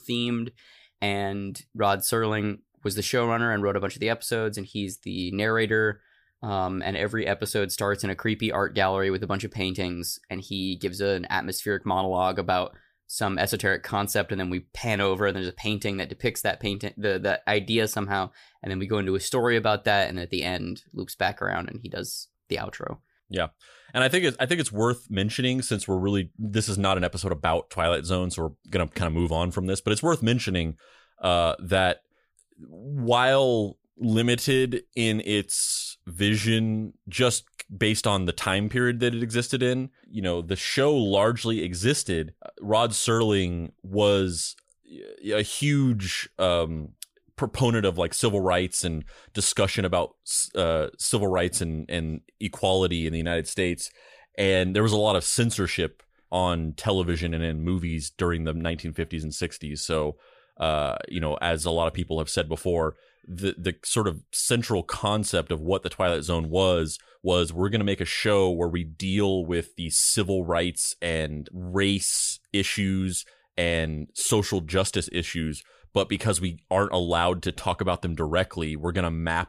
And Rod Serling was the showrunner and wrote a bunch of the episodes, and he's the narrator. Um, and every episode starts in a creepy art gallery with a bunch of paintings, and he gives an atmospheric monologue about some esoteric concept. And then we pan over, and there's a painting that depicts that painting, the, that idea somehow. And then we go into a story about that, and at the end loops back around, and he does the outro. Yeah, and I think it's, I think it's worth mentioning since we're really this is not an episode about Twilight Zone, so we're gonna kind of move on from this. But it's worth mentioning uh, that while. Limited in its vision, just based on the time period that it existed in. You know, the show largely existed. Rod Serling was a huge um, proponent of like civil rights and discussion about uh, civil rights and and equality in the United States. And there was a lot of censorship on television and in movies during the 1950s and 60s. So, uh you know, as a lot of people have said before. The, the sort of central concept of what the Twilight Zone was, was we're going to make a show where we deal with the civil rights and race issues and social justice issues. But because we aren't allowed to talk about them directly, we're going to